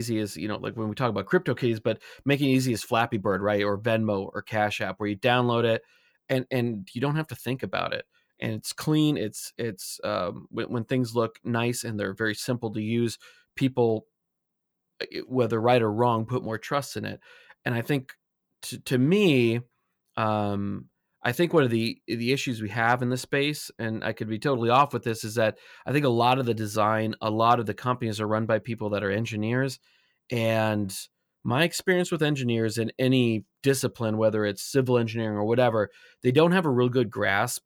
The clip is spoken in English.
as, you know, like when we talk about crypto keys, but making it easy as Flappy Bird, right. Or Venmo or cash app where you download it and, and you don't have to think about it and it's clean. It's, it's, um, when, when things look nice and they're very simple to use people, whether right or wrong, put more trust in it. And I think to, to me, um, I think one of the, the issues we have in this space, and I could be totally off with this, is that I think a lot of the design, a lot of the companies are run by people that are engineers. And my experience with engineers in any discipline, whether it's civil engineering or whatever, they don't have a real good grasp